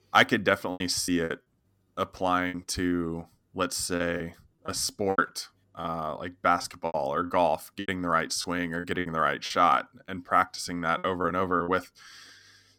i could definitely see it applying to let's say a sport uh, like basketball or golf getting the right swing or getting the right shot and practicing that over and over with